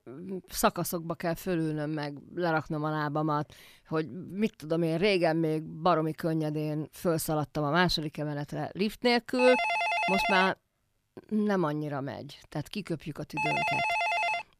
szakaszokba kell fölülnöm, meg leraknom a lábamat, hogy mit tudom én régen még baromi könnyedén fölszaladtam a második emeletre lift nélkül, most már nem annyira megy, tehát kiköpjük a tüdőnket.